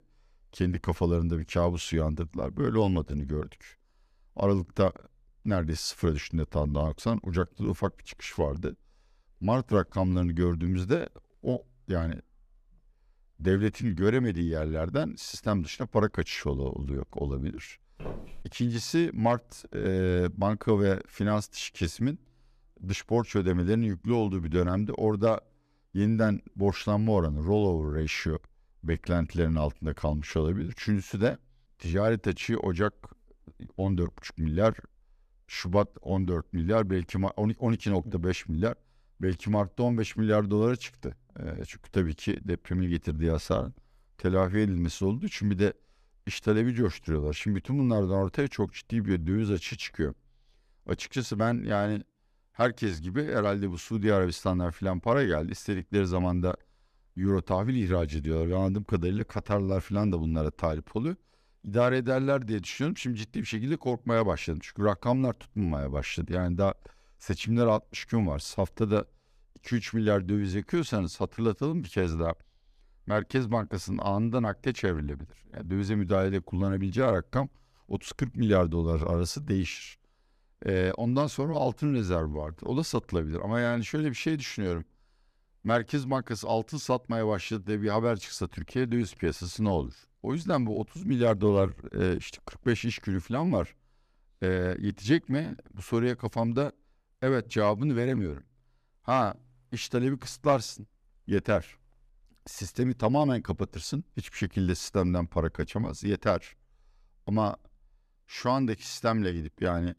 kendi kafalarında bir kabus uyandırdılar. Böyle olmadığını gördük. Aralıkta neredeyse sıfıra düştü net hata Ocakta ufak bir çıkış vardı. Mart rakamlarını gördüğümüzde o yani devletin göremediği yerlerden sistem dışına para kaçışı oluyor olabilir. İkincisi Mart e, banka ve finans dış kesimin dış borç ödemelerinin yüklü olduğu bir dönemde orada yeniden borçlanma oranı rollover ratio beklentilerinin altında kalmış olabilir. Üçüncüsü de ticaret açığı Ocak 14.5 milyar Şubat 14 milyar belki mar- 12.5 milyar belki Mart'ta 15 milyar dolara çıktı. E, çünkü tabii ki depremi getirdiği hasar telafi edilmesi olduğu Çünkü bir de İş talebi coşturuyorlar. Şimdi bütün bunlardan ortaya çok ciddi bir döviz açı çıkıyor. Açıkçası ben yani herkes gibi herhalde bu Suudi Arabistan'dan falan para geldi. İstedikleri zamanda euro tahvil ihraç ediyorlar. Ben anladığım kadarıyla Katarlar falan da bunlara talip oluyor. İdare ederler diye düşünüyorum. Şimdi ciddi bir şekilde korkmaya başladım. Çünkü rakamlar tutmamaya başladı. Yani daha seçimler 60 gün var. Haftada 2-3 milyar döviz yakıyorsanız hatırlatalım bir kez daha. Merkez Bankası'nın anında nakde çevrilebilir. Yani dövize müdahale kullanabileceği rakam 30-40 milyar dolar arası değişir. Ee, ondan sonra altın rezervi vardı. O da satılabilir. Ama yani şöyle bir şey düşünüyorum. Merkez Bankası altın satmaya başladı diye bir haber çıksa Türkiye döviz piyasası ne olur? O yüzden bu 30 milyar dolar e, işte 45 iş günü falan var. E, yetecek mi? Bu soruya kafamda evet cevabını veremiyorum. Ha iş talebi kısıtlarsın. Yeter sistemi tamamen kapatırsın. Hiçbir şekilde sistemden para kaçamaz. Yeter. Ama şu andaki sistemle gidip yani